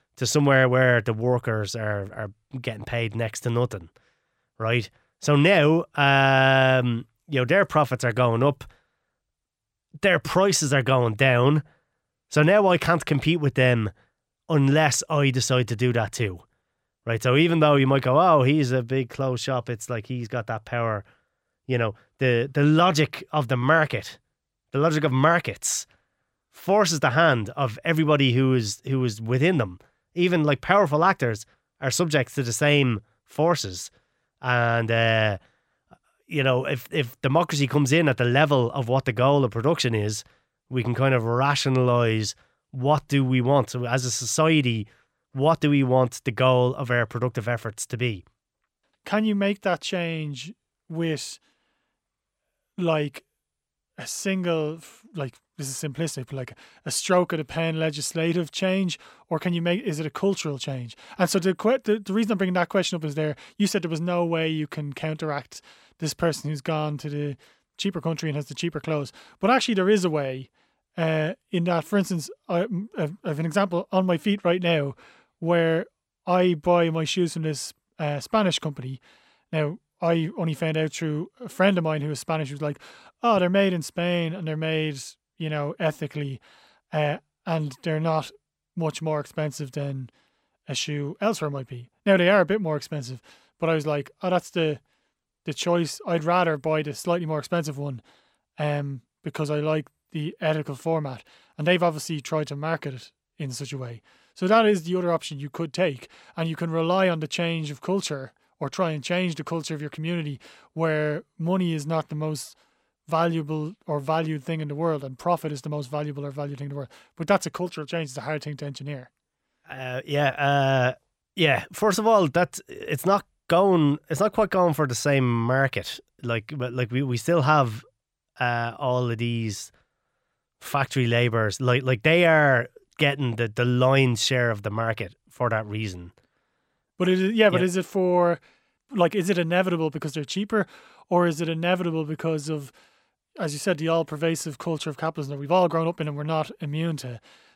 To somewhere where the workers are are getting paid next to nothing. Right. So now um, you know their profits are going up. Their prices are going down. So now I can't compete with them unless I decide to do that too. Right. So even though you might go, oh, he's a big clothes shop, it's like he's got that power, you know, the the logic of the market, the logic of markets forces the hand of everybody who is who is within them even like powerful actors are subjects to the same forces. and, uh, you know, if, if democracy comes in at the level of what the goal of production is, we can kind of rationalize what do we want so as a society, what do we want the goal of our productive efforts to be. can you make that change with like. A single, like this is simplistic, but like a stroke of the pen, legislative change, or can you make? Is it a cultural change? And so the, the the reason I'm bringing that question up is there. You said there was no way you can counteract this person who's gone to the cheaper country and has the cheaper clothes, but actually there is a way. uh in that, for instance, I, I have an example on my feet right now, where I buy my shoes from this uh, Spanish company. Now. I only found out through a friend of mine who was Spanish, who was like, oh, they're made in Spain and they're made, you know, ethically uh, and they're not much more expensive than a shoe elsewhere might be. Now, they are a bit more expensive, but I was like, oh, that's the, the choice. I'd rather buy the slightly more expensive one um, because I like the ethical format. And they've obviously tried to market it in such a way. So that is the other option you could take. And you can rely on the change of culture or try and change the culture of your community where money is not the most valuable or valued thing in the world and profit is the most valuable or valued thing in the world. But that's a cultural change. It's a hard thing to engineer. Uh, yeah. Uh, yeah. First of all, that's, it's not going, it's not quite going for the same market. Like but like we, we still have uh, all of these factory labourers, like like they are getting the, the lion's share of the market for that reason. But it is, yeah, yeah, but is it for like is it inevitable because they're cheaper? Or is it inevitable because of, as you said, the all-pervasive culture of capitalism that we've all grown up in and we're not immune to,